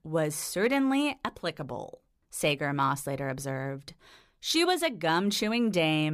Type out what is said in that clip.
was certainly applicable sager moss later observed she was a gum-chewing